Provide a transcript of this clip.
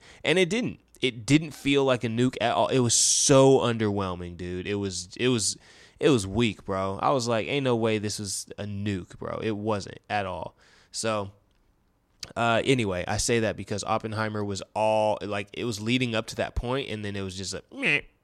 and it didn't it didn't feel like a nuke at all it was so underwhelming dude it was it was it was weak bro i was like ain't no way this was a nuke bro it wasn't at all so uh anyway i say that because oppenheimer was all like it was leading up to that point and then it was just like